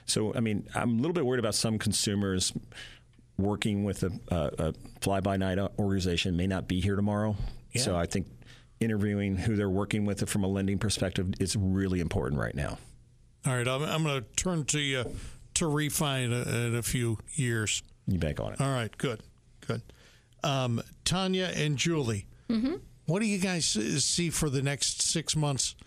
so, I mean, I'm a little bit worried about some consumers working with a, a, a fly-by-night organization may not be here tomorrow. Yeah. So I think interviewing who they're working with from a lending perspective is really important right now. All right, I'm, I'm going to turn to you to refine in, in a few years. You bet on it. All right, good, good. Um, Tanya and Julie, mm-hmm. what do you guys see for the next six months,